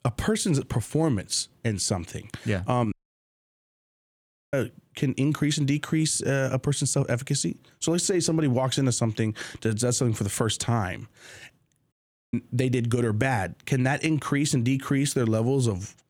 a person's performance in something yeah. um, of can increase and decrease uh, a person's self efficacy. So, let's say somebody walks into something that does something for the first time they did good or bad, can that increase and decrease their levels of,